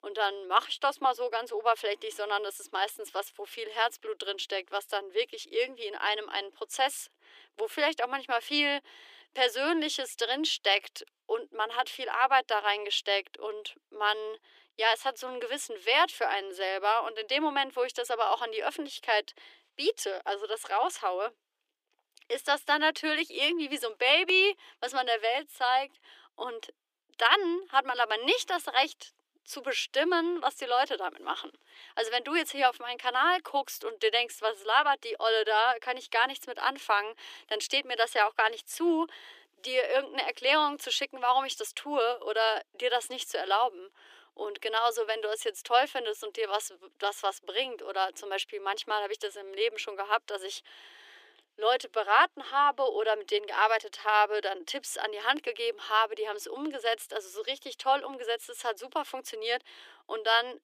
und dann mache ich das mal so ganz oberflächlich, sondern das ist meistens was, wo viel Herzblut drin steckt, was dann wirklich irgendwie in einem einen Prozess, wo vielleicht auch manchmal viel persönliches drin steckt und man hat viel Arbeit da reingesteckt und man ja, es hat so einen gewissen Wert für einen selber und in dem Moment, wo ich das aber auch an die Öffentlichkeit biete, also das raushaue, ist das dann natürlich irgendwie wie so ein Baby, was man der Welt zeigt und dann hat man aber nicht das Recht zu bestimmen, was die Leute damit machen. Also, wenn du jetzt hier auf meinen Kanal guckst und dir denkst, was labert die Olle da, kann ich gar nichts mit anfangen, dann steht mir das ja auch gar nicht zu, dir irgendeine Erklärung zu schicken, warum ich das tue oder dir das nicht zu erlauben. Und genauso, wenn du es jetzt toll findest und dir was, das was bringt, oder zum Beispiel, manchmal habe ich das im Leben schon gehabt, dass ich. Leute beraten habe oder mit denen gearbeitet habe, dann Tipps an die Hand gegeben habe, die haben es umgesetzt, also so richtig toll umgesetzt, es hat super funktioniert. Und dann